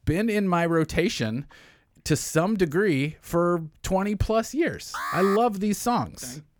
been in my rotation to some degree for 20 plus years. I love these songs.